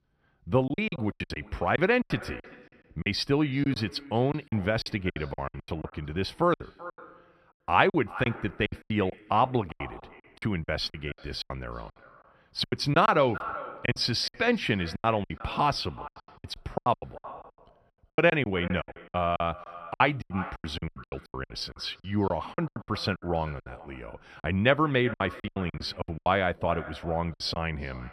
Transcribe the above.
the league which is a private entity may still use its own investigative arm to look into this further i would think that they feel obligated to investigate this on their own so it's not over and suspension is not only possible it's probable but anyway no uh I didn't presume guilt or innocence. You are 100% wrong on that, Leo. I never made my feelings of why I thought it was wrong to sign him